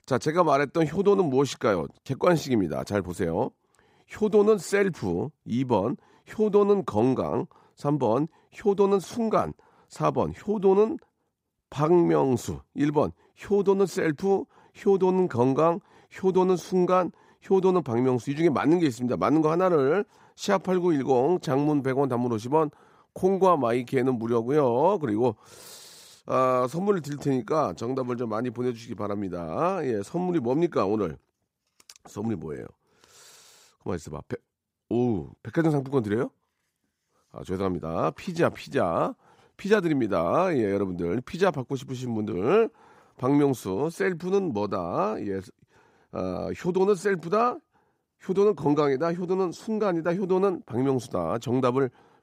자, 제가 말했던 효도는 무엇일까요? 객관식입니다. 잘 보세요. 효도는 셀프 2번, 효도는 건강 3번, 효도는 순간 4번, 효도는 박명수 1번, 효도는 셀프, 효도는 건강, 효도는 순간 효도는 박명수이 중에 맞는 게 있습니다. 맞는 거 하나를 시아팔구일공 장문 백원 단문 오십 원 콩과 마이키는 무료고요. 그리고 아, 선물을 드릴 테니까 정답을 좀 많이 보내주시기 바랍니다. 예, 선물이 뭡니까 오늘 선물이 뭐예요? 만 있어봐. 배, 오, 백화점 상품권 드려요? 아 죄송합니다. 피자, 피자, 피자 드립니다. 예, 여러분들 피자 받고 싶으신 분들 박명수 셀프는 뭐다? 예. 어, 효도는 셀프다 효도는 건강이다 효도는 순간이다 효도는 방명수다 정답을